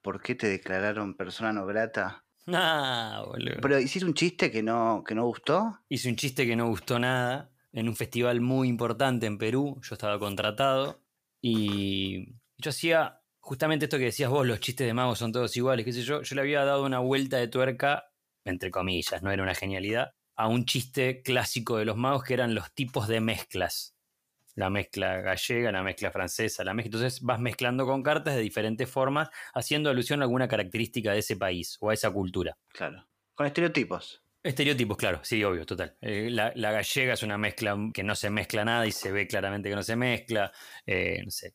por qué te declararon persona no grata? Ah, boludo. Pero hiciste un chiste que no, que no gustó. Hice un chiste que no gustó nada. En un festival muy importante en Perú, yo estaba contratado. Y yo hacía... Justamente esto que decías vos, los chistes de magos son todos iguales, qué sé yo, yo le había dado una vuelta de tuerca, entre comillas, no era una genialidad, a un chiste clásico de los magos que eran los tipos de mezclas. La mezcla gallega, la mezcla francesa, la mezcla. Entonces vas mezclando con cartas de diferentes formas, haciendo alusión a alguna característica de ese país o a esa cultura. Claro. Con estereotipos. Estereotipos, claro, sí, obvio, total. Eh, la, la gallega es una mezcla que no se mezcla nada y se ve claramente que no se mezcla. Eh, no sé,